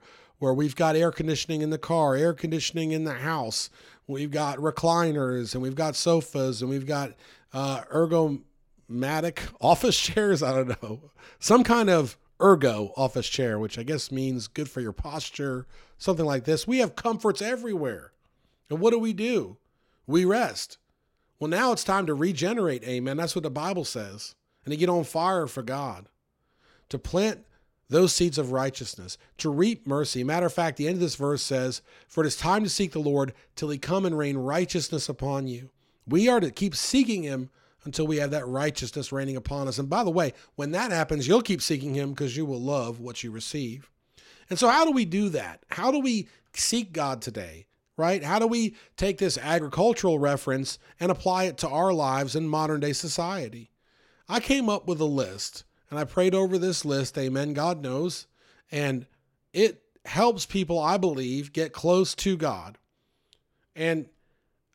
where we've got air conditioning in the car, air conditioning in the house. We've got recliners and we've got sofas and we've got uh ergomatic office chairs. I don't know. Some kind of ergo office chair, which I guess means good for your posture, something like this. We have comforts everywhere. And what do we do? We rest. Well, now it's time to regenerate, amen. That's what the Bible says. And to get on fire for God to plant those seeds of righteousness, to reap mercy. matter of fact, the end of this verse says, "For it is time to seek the Lord till He come and reign righteousness upon you. We are to keep seeking Him until we have that righteousness reigning upon us. And by the way, when that happens, you'll keep seeking Him because you will love what you receive. And so how do we do that? How do we seek God today, right? How do we take this agricultural reference and apply it to our lives in modern day society? I came up with a list. And I prayed over this list, Amen. God knows, and it helps people, I believe, get close to God. And